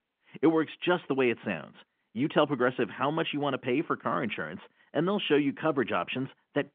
It works just the way it sounds. You tell Progressive how much you want to pay for car insurance, and they'll show you coverage options that